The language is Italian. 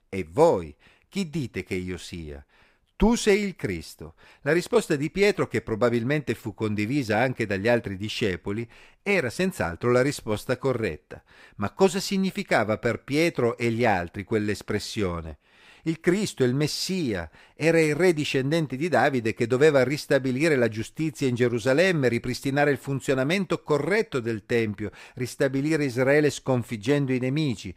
E voi? Chi dite che io sia? Tu sei il Cristo. La risposta di Pietro, che probabilmente fu condivisa anche dagli altri discepoli, era senz'altro la risposta corretta. Ma cosa significava per Pietro e gli altri quell'espressione? Il Cristo, il Messia, era il re discendente di Davide che doveva ristabilire la giustizia in Gerusalemme, ripristinare il funzionamento corretto del Tempio, ristabilire Israele sconfiggendo i nemici.